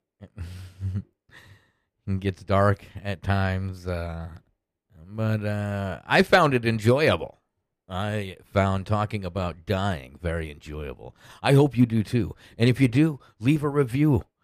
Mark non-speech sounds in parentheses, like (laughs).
(laughs) it gets dark at times, uh, but uh, I found it enjoyable. I found talking about dying very enjoyable. I hope you do too. And if you do, leave a review.